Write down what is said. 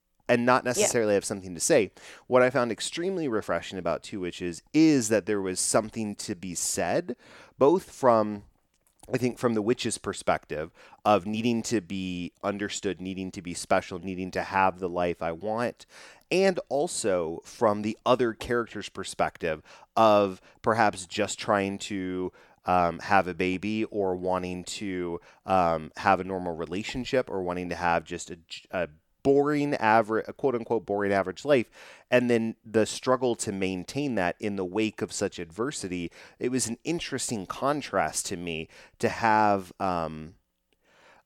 and not necessarily yeah. have something to say what I found extremely refreshing about two witches is, is that there was something to be said both from I think from the witch's perspective of needing to be understood, needing to be special, needing to have the life I want, and also from the other character's perspective of perhaps just trying to um, have a baby or wanting to um, have a normal relationship or wanting to have just a, a boring average quote unquote boring average life and then the struggle to maintain that in the wake of such adversity it was an interesting contrast to me to have um